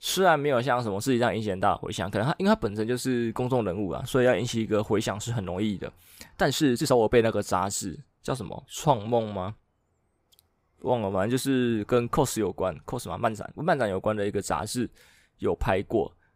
虽然没有像什么事情上影响的回响，可能他因为他本身就是公众人物啊，所以要引起一个回响是很容易的。但是至少我被那个杂志叫什么《创梦》吗？忘了，反正就是跟 cos 有关 cos 嘛，漫展漫展有关的一个杂志。有拍过